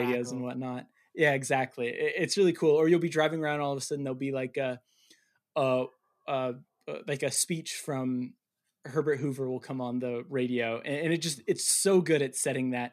dragle. and whatnot. Yeah, exactly. It, it's really cool. Or you'll be driving around, and all of a sudden there'll be like a, a, a, a like a speech from. Herbert Hoover will come on the radio and it just, it's so good at setting that